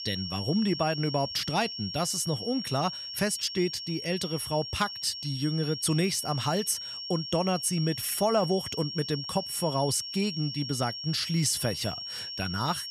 Denn warum die beiden überhaupt streiten, das ist noch unklar. Fest steht, die ältere Frau packt die jüngere zunächst am Hals und donnert sie mit voller Wucht und mit dem Kopf voraus gegen die besagten Schließfächer. Danach